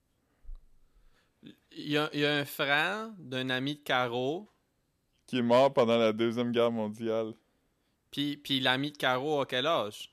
y, y a un frère d'un ami de Caro qui est mort pendant la Deuxième Guerre mondiale. Puis, l'ami de Caro a quel âge?